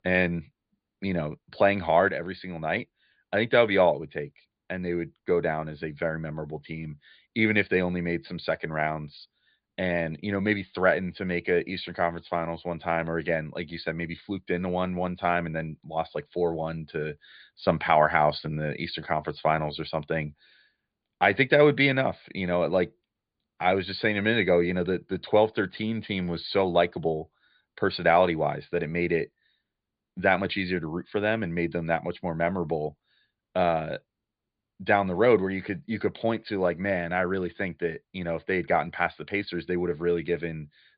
and you know playing hard every single night. I think that would be all it would take, and they would go down as a very memorable team, even if they only made some second rounds, and you know maybe threatened to make a Eastern Conference Finals one time or again, like you said, maybe fluked into one one time and then lost like four one to some powerhouse in the Eastern Conference Finals or something. I think that would be enough, you know, like. I was just saying a minute ago, you know, that the 1213 team was so likable personality wise that it made it that much easier to root for them and made them that much more memorable uh, down the road where you could you could point to like, man, I really think that, you know, if they had gotten past the Pacers, they would have really given